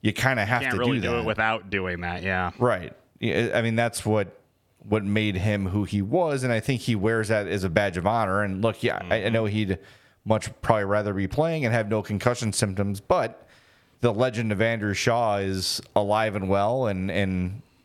you kinda have you can't to really do, that. do it without doing that, yeah. Right. I mean, that's what what made him who he was, and I think he wears that as a badge of honor. And look, yeah, mm-hmm. I know he'd much probably rather be playing and have no concussion symptoms, but the legend of andrew shaw is alive and well and, and